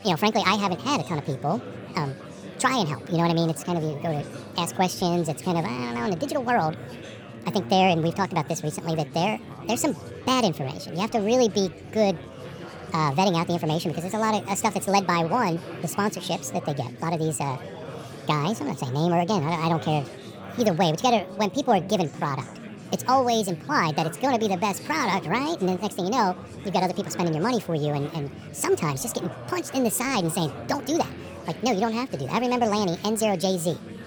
you know frankly i haven't had a ton of people um try and help you know what i mean it's kind of you go to ask questions it's kind of i don't know in the digital world i think there and we've talked about this recently that there there's some bad information you have to really be good uh vetting out the information because there's a lot of uh, stuff that's led by one the sponsorships that they get a lot of these uh Guys, I'm not saying name or again, I don't, I don't care either way, but you got to. When people are given product, it's always implied that it's going to be the best product, right? And then the next thing you know, you've got other people spending your money for you and, and sometimes just getting punched in the side and saying, don't do that. Like, no, you don't have to do that. I remember Lanny N0JZ,